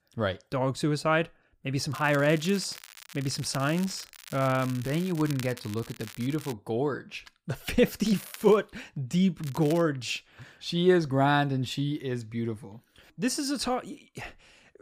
right dog suicide. Maybe some higher edges, maybe some signs. Um, then you wouldn't get to look at the beautiful gorge, the fifty foot deep gorge. She is grand and she is beautiful. This is a talk.